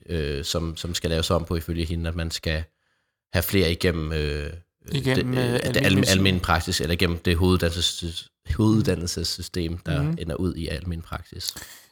øh, som, som skal laves om på ifølge hende, at man skal have flere igennem det almindelige praksis, eller igennem det hoveduddannelsessystem, der mm. ender ud i almindelig praksis.